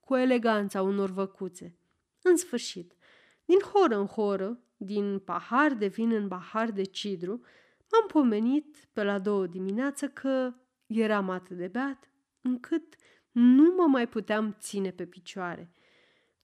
cu eleganța unor văcuțe. În sfârșit, din horă în horă, din pahar de vin în pahar de cidru, am pomenit pe la două dimineață că Eram atât de beat încât nu mă mai puteam ține pe picioare.